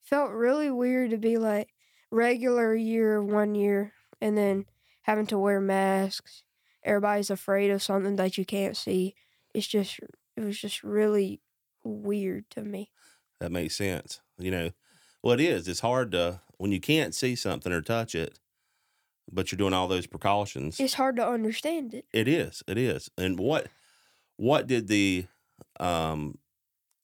felt really weird to be like regular year one year and then having to wear masks everybody's afraid of something that you can't see it's just it was just really weird to me that makes sense you know well it is it's hard to when you can't see something or touch it but you're doing all those precautions it's hard to understand it it is it is and what what did the um